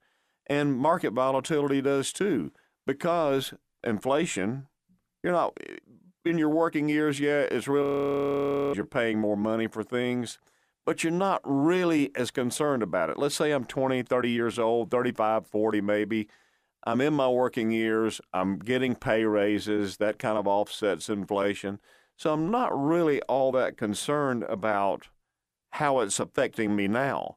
And market volatility does too because inflation, you're not in your working years yet. Yeah, it's really because you're paying more money for things, but you're not really as concerned about it. Let's say I'm 20, 30 years old, 35, 40, maybe. I'm in my working years, I'm getting pay raises that kind of offsets inflation. So I'm not really all that concerned about how it's affecting me now.